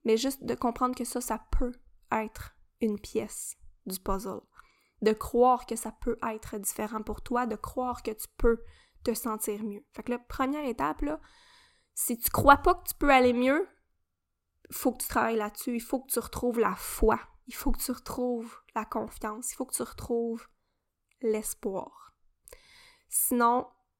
Mais juste de comprendre que ça, ça peut être une pièce du puzzle. De croire que ça peut être différent pour toi, de croire que tu peux te sentir mieux. Fait que la première étape, là, si tu crois pas que tu peux aller mieux, il faut que tu travailles là-dessus, il faut que tu retrouves la foi, il faut que tu retrouves la confiance, il faut que tu retrouves l'espoir. Sinon,